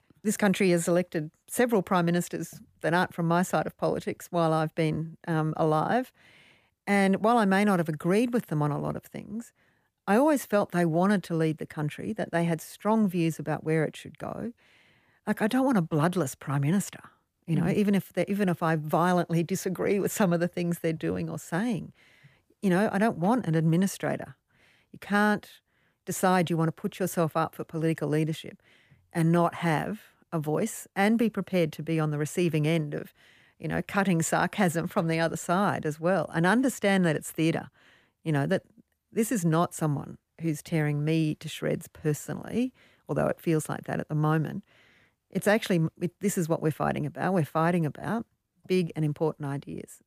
this country has elected several prime ministers that aren't from my side of politics while I've been um, alive, and while I may not have agreed with them on a lot of things, I always felt they wanted to lead the country, that they had strong views about where it should go. Like, I don't want a bloodless prime minister. You know, even if even if I violently disagree with some of the things they're doing or saying, you know, I don't want an administrator. You can't decide you want to put yourself up for political leadership and not have a voice and be prepared to be on the receiving end of, you know, cutting sarcasm from the other side as well and understand that it's theatre. You know that this is not someone who's tearing me to shreds personally, although it feels like that at the moment. It's actually this is what we're fighting about. We're fighting about big and important ideas,